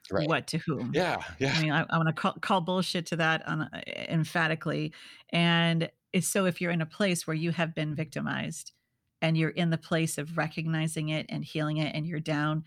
right. what to whom yeah, yeah. i mean i, I want to call, call bullshit to that on, emphatically and if, so if you're in a place where you have been victimized and you're in the place of recognizing it and healing it and you're down